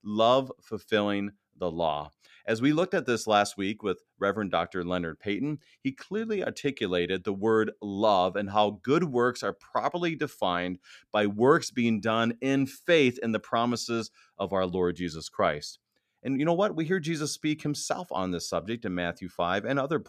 love fulfilling the law. As we looked at this last week with Reverend Dr. Leonard Peyton, he clearly articulated the word love and how good works are properly defined by works being done in faith in the promises of our Lord Jesus Christ. And you know what, we hear Jesus speak himself on this subject in Matthew 5 and other